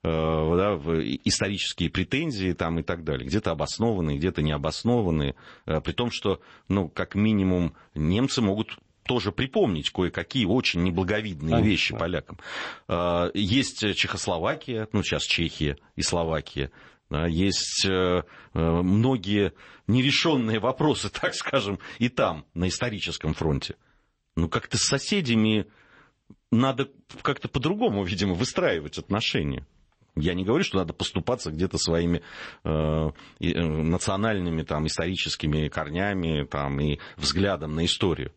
э, да, исторические претензии там и так далее. Где-то обоснованные, где-то необоснованные. При том, что, ну, как минимум, немцы могут тоже припомнить кое-какие очень неблаговидные Конечно. вещи полякам. Есть Чехословакия, ну, сейчас Чехия и Словакия. Есть многие нерешенные вопросы, так скажем, и там, на историческом фронте. Но как-то с соседями надо как-то по-другому, видимо, выстраивать отношения. Я не говорю, что надо поступаться где-то своими э, э, национальными там, историческими корнями там, и взглядом на историю.